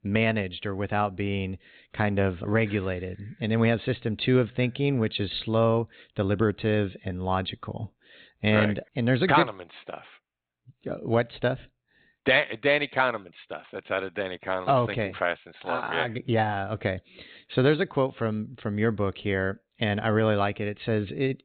managed or without being kind of regulated. And then we have system two of thinking, which is slow, deliberative, and logical. And, right. and there's a government g- stuff. What stuff? Dan, Danny Kahneman stuff. That's out of Danny oh, Kahneman's okay. Thinking Fast and Slow. Uh, yeah. yeah, okay. So there's a quote from from your book here, and I really like it. It says, "It